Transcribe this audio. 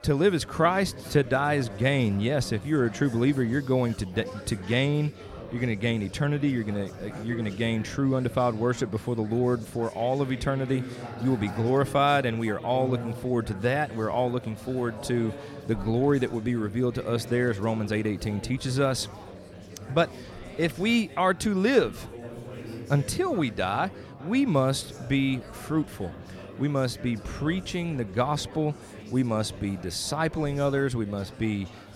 to live is Christ, to die is gain. Yes, if you're a true believer, you're going to, de- to gain. You're going to gain eternity. You're going uh, to gain true, undefiled worship before the Lord for all of eternity. You will be glorified, and we are all looking forward to that. And we're all looking forward to the glory that will be revealed to us there, as Romans eight eighteen teaches us. But if we are to live, until we die, we must be fruitful. We must be preaching the gospel. We must be discipling others. We must be